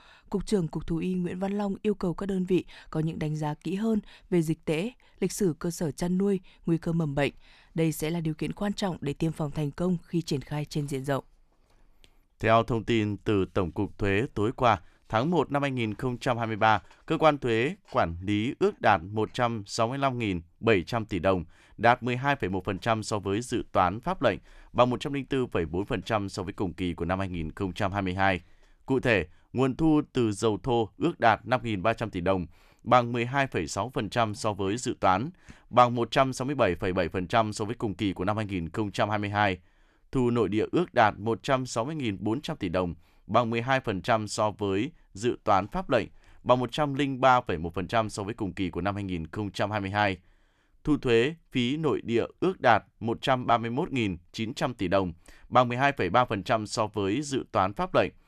cục trưởng cục thú y nguyễn văn long yêu cầu các đơn vị có những đánh giá kỹ hơn về dịch tễ lịch sử cơ sở chăn nuôi nguy cơ mầm bệnh đây sẽ là điều kiện quan trọng để tiêm phòng thành công khi triển khai trên diện rộng theo thông tin từ Tổng cục Thuế tối qua, tháng 1 năm 2023, cơ quan thuế quản lý ước đạt 165.700 tỷ đồng, đạt 12,1% so với dự toán pháp lệnh, bằng 104,4% so với cùng kỳ của năm 2022. Cụ thể, nguồn thu từ dầu thô ước đạt 5.300 tỷ đồng, bằng 12,6% so với dự toán, bằng 167,7% so với cùng kỳ của năm 2022. Thu nội địa ước đạt 160.400 tỷ đồng, bằng 12% so với dự toán pháp lệnh, bằng 103,1% so với cùng kỳ của năm 2022. Thu thuế, phí nội địa ước đạt 131.900 tỷ đồng, bằng 12,3% so với dự toán pháp lệnh,